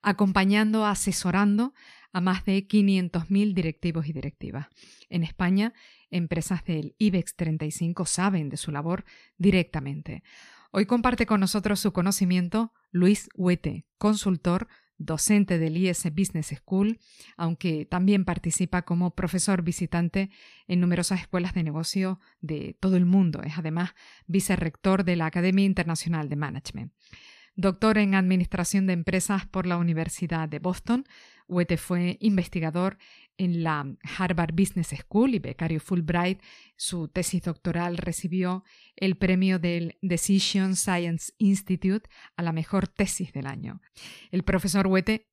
acompañando, asesorando a más de 500.000 directivos y directivas. En España, empresas del IBEX 35 saben de su labor directamente. Hoy comparte con nosotros su conocimiento Luis Huete, consultor. Docente del IS Business School, aunque también participa como profesor visitante en numerosas escuelas de negocio de todo el mundo. Es además vicerrector de la Academia Internacional de Management. Doctor en Administración de Empresas por la Universidad de Boston. Huete fue investigador en la Harvard Business School y becario Fulbright. Su tesis doctoral recibió el premio del Decision Science Institute a la mejor tesis del año. El profesor Huete